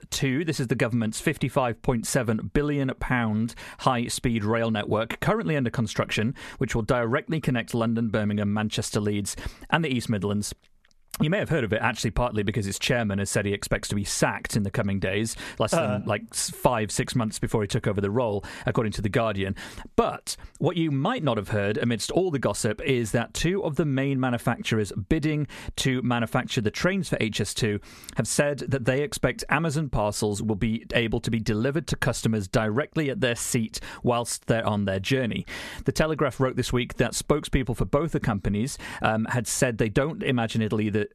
This is the government's £55.7 billion high speed rail network currently under construction, which will directly connect London, Birmingham, Manchester, Leeds, and the East Midlands you may have heard of it actually partly because its chairman has said he expects to be sacked in the coming days less than uh, like 5 6 months before he took over the role according to the guardian but what you might not have heard amidst all the gossip is that two of the main manufacturers bidding to manufacture the trains for HS2 have said that they expect Amazon parcels will be able to be delivered to customers directly at their seat whilst they're on their journey. The Telegraph wrote this week that spokespeople for both the companies um, had said they don't imagine it'll, either,